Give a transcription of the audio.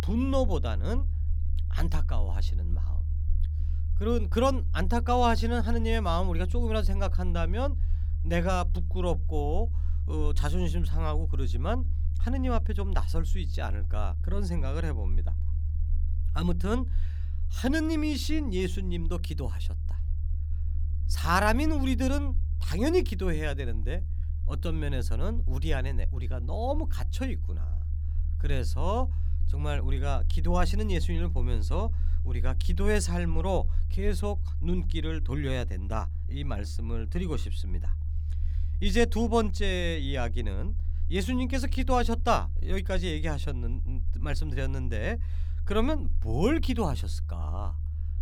분노보다는 안타까워 하시는 마음. 그런 그런 안타까워 하시는 하느님의 마음을 우리가 조금이라도 생각한다면 내가 부끄럽고 어, 자존심 상하고 그러지만 하느님 앞에 좀 나설 수 있지 않을까? 그런 생각을 해 봅니다. 아무튼 하느님이신 예수님도 기도하셨다. 사람인 우리들은 당연히 기도해야 되는데 어떤 면에서는 우리 안에 우리가 너무 갇혀 있구나. 그래서 정말 우리가 기도하시는 예수님을 보면서 우리가 기도의 삶으로 계속 눈길을 돌려야 된다 이 말씀을 드리고 싶습니다 이제 두 번째 이야기는 예수님께서 기도하셨다 여기까지 얘기하셨는 말씀드렸는데 그러면 뭘 기도하셨을까